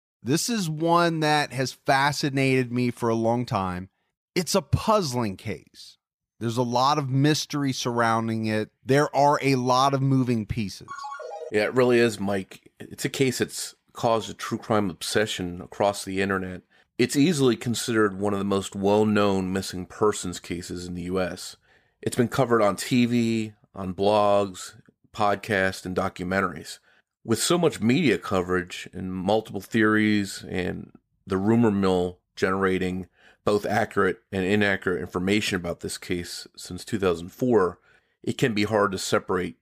This is one that has fascinated me for a long time. It's a puzzling case. There's a lot of mystery surrounding it. There are a lot of moving pieces. Yeah, it really is, Mike. It's a case that's caused a true crime obsession across the internet. It's easily considered one of the most well known missing persons cases in the U.S. It's been covered on TV, on blogs, podcasts, and documentaries. With so much media coverage and multiple theories and the rumor mill generating both accurate and inaccurate information about this case since 2004, it can be hard to separate